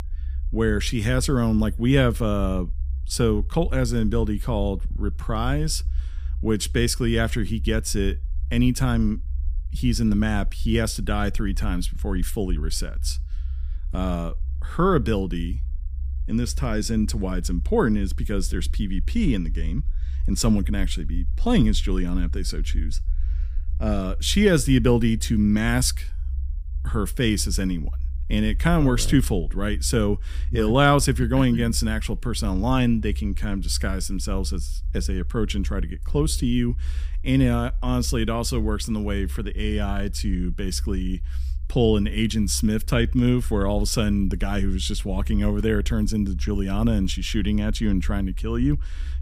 where she has her own, like we have uh so Colt has an ability called Reprise, which basically after he gets it, anytime he's in the map, he has to die three times before he fully resets. Uh her ability, and this ties into why it's important, is because there's PvP in the game, and someone can actually be playing as Juliana if they so choose. Uh, she has the ability to mask. Her face as anyone, and it kind of oh, works right. twofold, right? So, right. it allows if you're going against an actual person online, they can kind of disguise themselves as as they approach and try to get close to you. And uh, honestly, it also works in the way for the AI to basically pull an Agent Smith type move where all of a sudden the guy who was just walking over there turns into Juliana and she's shooting at you and trying to kill you.